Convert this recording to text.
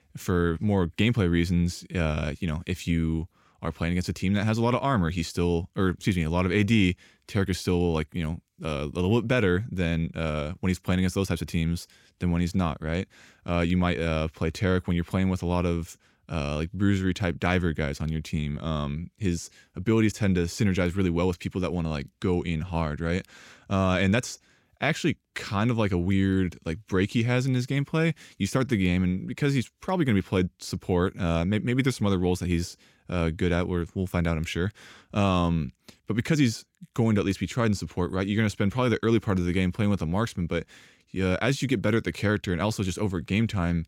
uh, for more gameplay reasons, uh, you know if you. Are playing against a team that has a lot of armor, he's still, or excuse me, a lot of AD. Tarek is still, like, you know, uh, a little bit better than uh, when he's playing against those types of teams than when he's not, right? Uh, you might uh, play Tarek when you're playing with a lot of, uh, like, bruisery type diver guys on your team. Um, his abilities tend to synergize really well with people that want to, like, go in hard, right? Uh, and that's actually kind of like a weird, like, break he has in his gameplay. You start the game, and because he's probably going to be played support, uh, may- maybe there's some other roles that he's. Uh, good at We're, we'll find out I'm sure um, but because he's going to at least be tried in support right you're gonna spend probably the early part of the game playing with a marksman but uh, as you get better at the character and also just over game time